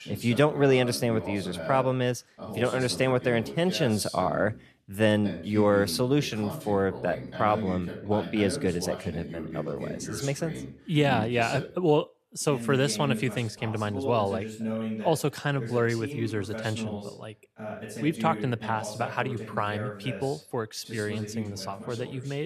If you don't really understand what the user's problem is, if you don't understand what their intentions are, then your solution for that problem won't be as good as it could have been otherwise. Does this make sense? Yeah, yeah. Well, so for this one, a few things came to mind as well. Like also kind of blurry with users' attention, but like we've talked in the past about how do you prime people for experiencing the software that you've